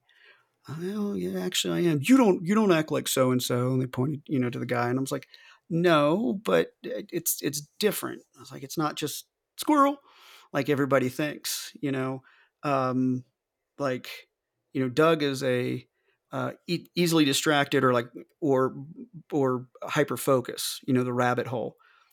oh, yeah, actually, I am. You don't, you don't act like so and so, and they pointed, you know, to the guy, and I was like, "No, but it's it's different." I was like, "It's not just squirrel, like everybody thinks." You know, um, like you know, Doug is a uh, e- easily distracted, or like, or or hyper focus. You know the rabbit hole.